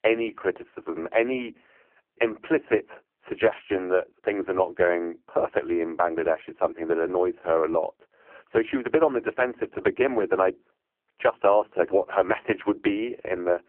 any criticism, any implicit Suggestion that things are not going perfectly in Bangladesh is something that annoys her a lot. So she was a bit on the defensive to begin with, and I just asked her what her message would be in the